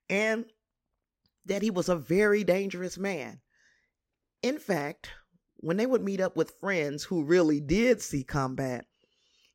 and that he was a very dangerous man. In fact, when they would meet up with friends who really did see combat,